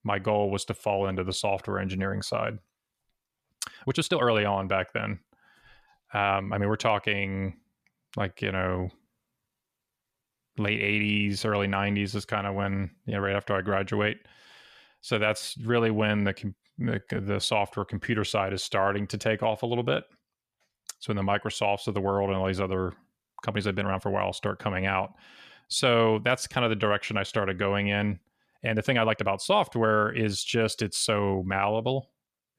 my goal was to fall into the software engineering side, which was still early on back then. Um, I mean, we're talking like you know. Late 80s, early nineties is kind of when, yeah, you know, right after I graduate. So that's really when the, the the software computer side is starting to take off a little bit. So in the Microsofts of the world and all these other companies that have been around for a while start coming out. So that's kind of the direction I started going in. And the thing I liked about software is just it's so malleable.